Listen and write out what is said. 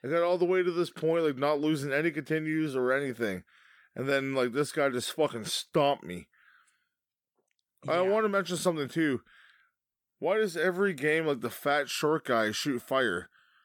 I got all the way to this point, like, not losing any continues or anything and then like this guy just fucking stomped me yeah. i want to mention something too why does every game like the fat short guy shoot fire